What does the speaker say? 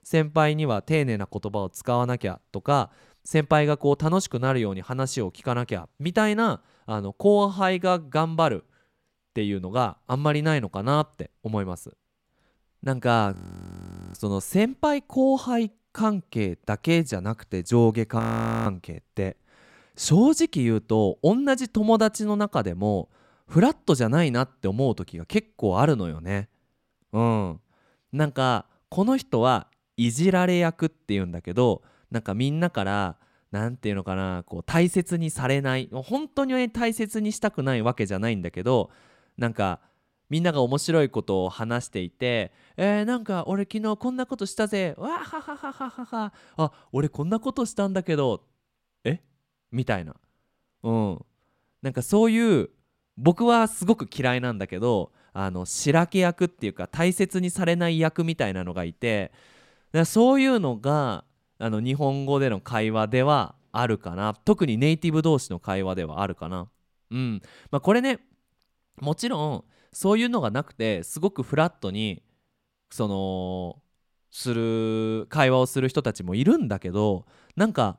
先輩には丁寧な言葉を使わなきゃとか。先輩がこう楽しくなるように話を聞かなきゃみたいなあの後輩が頑張るっていうのがあんまりないのかなって思いますなんかその先輩後輩関係だけじゃなくて上下関係って正直言うと同じ友達の中でもフラットじゃないなって思う時が結構あるのよね、うん、なんかこの人はいじられ役って言うんだけどなんかみんなからなんていうのかなこう大切にされない本当に大切にしたくないわけじゃないんだけどなんかみんなが面白いことを話していて「えー、なんか俺昨日こんなことしたぜわははははははあ俺こんなことしたんだけどえみたいなうんなんかそういう僕はすごく嫌いなんだけどあの白らけ役っていうか大切にされない役みたいなのがいてだからそういうのがあの日本語での会話ではあるかな特にネイティブ同士の会話ではあるかな、うんまあ、これねもちろんそういうのがなくてすごくフラットにそのする会話をする人たちもいるんだけどなんか